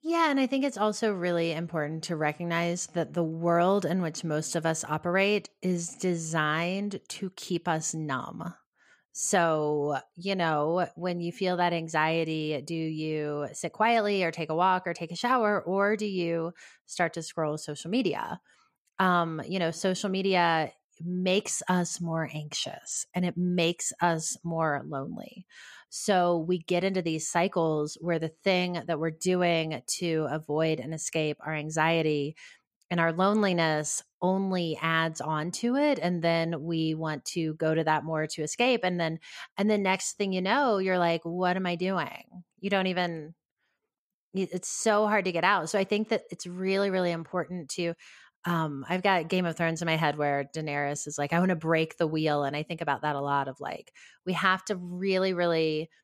Yeah. And I think it's also really important to recognize that the world in which most of us operate is designed to keep us numb. So, you know, when you feel that anxiety, do you sit quietly or take a walk or take a shower or do you start to scroll social media? um you know social media makes us more anxious and it makes us more lonely so we get into these cycles where the thing that we're doing to avoid and escape our anxiety and our loneliness only adds on to it and then we want to go to that more to escape and then and then next thing you know you're like what am i doing you don't even it's so hard to get out so i think that it's really really important to um, I've got Game of Thrones in my head where Daenerys is like, I want to break the wheel. And I think about that a lot of like, we have to really, really